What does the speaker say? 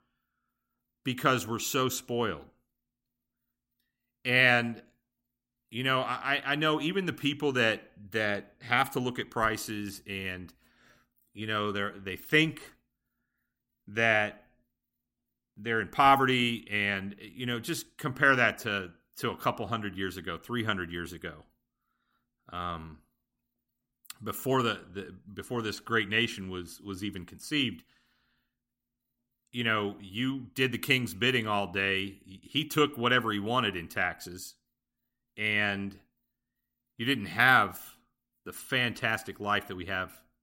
because we're so spoiled. And you know, I, I know even the people that, that have to look at prices and, you know, they think that they're in poverty, and you know, just compare that to, to a couple hundred years ago, 300 years ago. Um, before, the, the, before this great nation was was even conceived. You know, you did the king's bidding all day. He took whatever he wanted in taxes, and you didn't have the fantastic life that we have